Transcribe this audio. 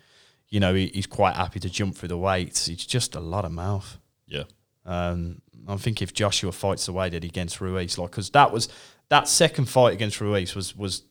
You know he, he's quite happy to jump through the weights. He's just a lot of mouth. Yeah. Um, I think if Joshua fights the way that he against Ruiz, like because that was that second fight against Ruiz was was